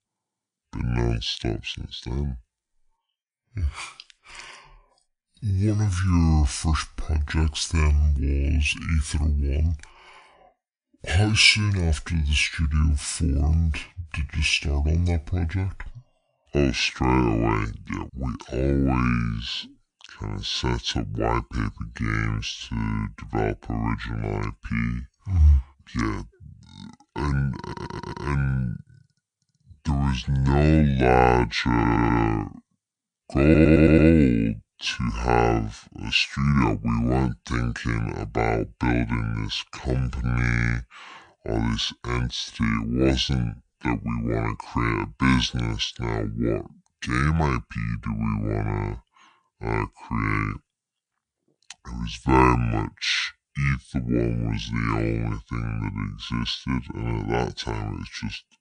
been non-stop since then yeah. one of your first projects then was Ether One how soon after the studio formed did you start on that project oh straight away yeah we always kind of set up white paper games to develop original ip mm-hmm. yeah and and there was no larger goal to have a studio we weren't thinking about building this company or this entity it wasn't that we want to create a business now what game ip do we want to uh, create it was very much ether one was the only thing that existed and at that time it was just